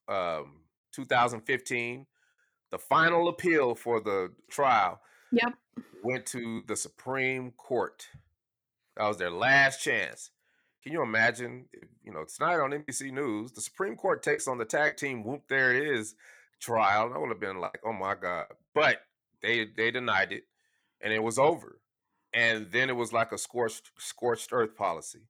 Um, 2015 the final appeal for the trial yep. went to the supreme court that was their last chance can you imagine if you know tonight on nbc news the supreme court takes on the tag team whoop there is trial i would have been like oh my god but they they denied it and it was over and then it was like a scorched scorched earth policy